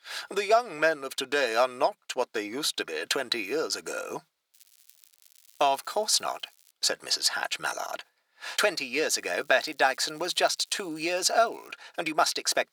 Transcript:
The young men of today are not what they used to be twenty years ago. Of course not, said Mrs. Hatch Mallard. Twenty years ago Bertie Dykson was just two years old, and you must